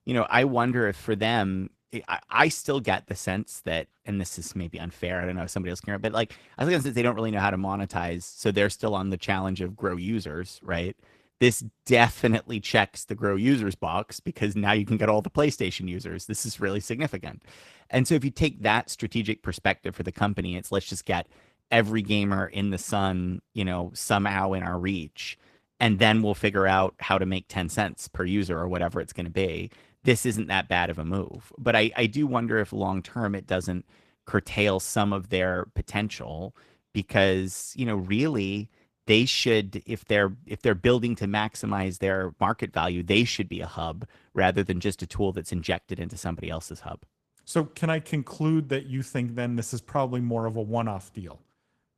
you know, I wonder if for them, I, I still get the sense that, and this is maybe unfair, I don't know if somebody else can, hear it, but like, I was gonna say, they don't really know how to monetize, so they're still on the challenge of grow users, right? This definitely checks the grow users box because now you can get all the PlayStation users. This is really significant. And so, if you take that strategic perspective for the company, it's let's just get every gamer in the sun, you know, somehow in our reach, and then we'll figure out how to make 10 cents per user or whatever it's going to be. This isn't that bad of a move. But I, I do wonder if long term it doesn't curtail some of their potential because, you know, really, they should if they're if they're building to maximize their market value they should be a hub rather than just a tool that's injected into somebody else's hub so can i conclude that you think then this is probably more of a one off deal